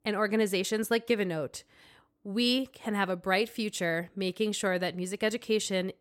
and organizations like givenote we can have a bright future making sure that music education